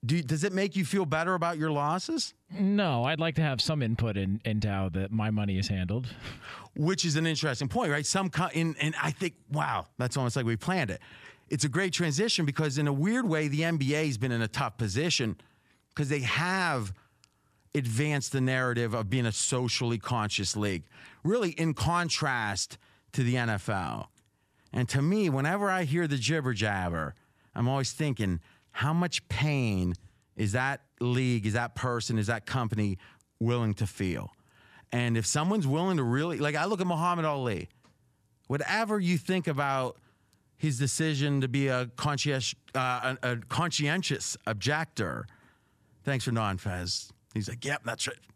Do, does it make you feel better about your losses no i'd like to have some input in how in that my money is handled which is an interesting point right some co- in, and i think wow that's almost like we planned it it's a great transition because in a weird way the nba has been in a tough position because they have advanced the narrative of being a socially conscious league really in contrast to the nfl and to me, whenever I hear the jibber jabber, I'm always thinking, how much pain is that league, is that person, is that company willing to feel? And if someone's willing to really, like, I look at Muhammad Ali. Whatever you think about his decision to be a conscientious objector, thanks for non fez. He's like, yep, that's right.